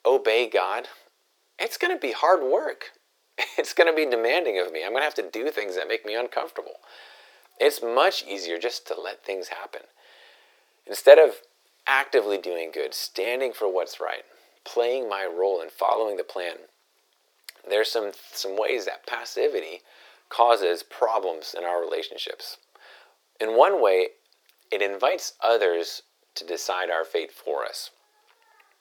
obey God, it's going to be hard work. It's going to be demanding of me. I'm going to have to do things that make me uncomfortable. It's much easier just to let things happen. Instead of actively doing good, standing for what's right, playing my role and following the plan, there's some, some ways that passivity. Causes problems in our relationships. In one way, it invites others to decide our fate for us.